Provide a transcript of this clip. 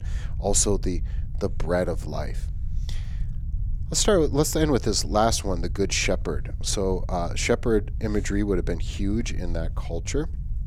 also the the bread of life let's start with, let's end with this last one the Good Shepherd so uh, Shepherd imagery would have been huge in that culture